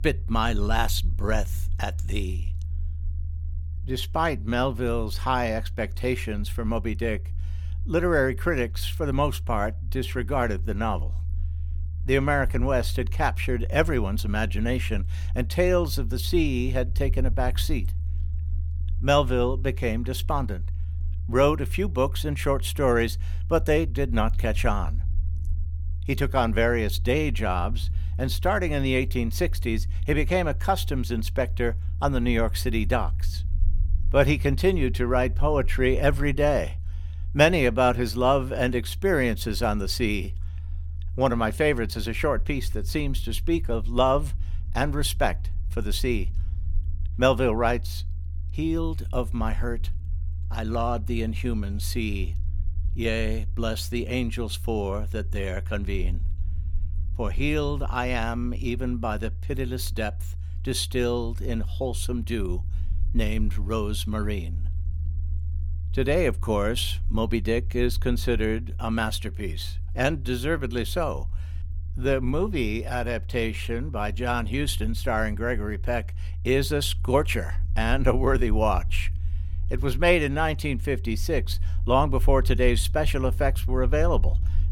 my last breath at thee. Despite Melville's high expectations for Moby Dick, literary critics, for the most part, disregarded the novel. The American West had captured everyone's imagination, and Tales of the Sea had taken a back seat. Melville became despondent. Wrote a few books and short stories, but they did not catch on. He took on various day jobs, and starting in the 1860s, he became a customs inspector on the New York City docks. But he continued to write poetry every day, many about his love and experiences on the sea. One of my favorites is a short piece that seems to speak of love and respect for the sea. Melville writes, Healed of my hurt. I laud the inhuman sea, yea, bless the angels for that there convene, for healed I am even by the pitiless depth distilled in wholesome dew, named rose marine. Today, of course, Moby Dick is considered a masterpiece and deservedly so. The movie adaptation by John Huston, starring Gregory Peck, is a scorcher and a worthy watch. It was made in 1956, long before today's special effects were available,